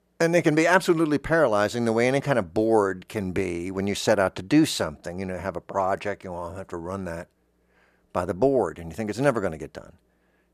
And it can be absolutely paralyzing the way any kind of board can be when you set out to do something. You know, have a project, you all have to run that by the board, and you think it's never going to get done.